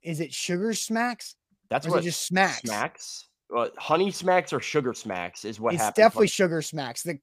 is it sugar smacks? That's or what is it just smacks. smacks? Uh, honey smacks or sugar smacks is what happens. It's happened, definitely funny. sugar smacks. The,